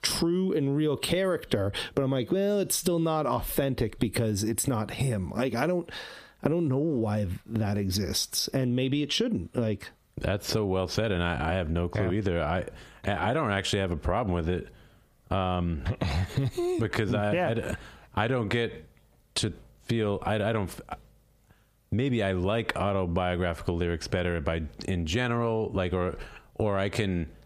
true and real character. But I'm like, well, it's still not authentic because it's not him. Like, I don't, I don't know why that exists, and maybe it shouldn't. Like, that's so well said, and I, I have no clue yeah. either. I, I don't actually have a problem with it, um, because I, yeah. I, I don't get to feel I, I don't. Maybe I like autobiographical lyrics better. By in general, like, or or I can